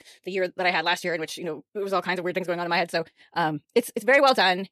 the year that i had last year in which you know it was all kinds of weird things going on in my head so um it's it's very well done.